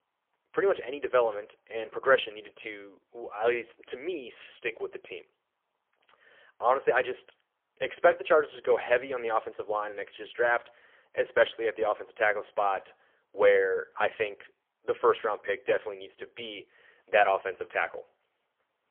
pretty much any development and progression needed to, at least to me, stick with the team. Honestly, I just. Expect the Chargers to go heavy on the offensive line in next year's draft, especially at the offensive tackle spot where I think the first round pick definitely needs to be that offensive tackle.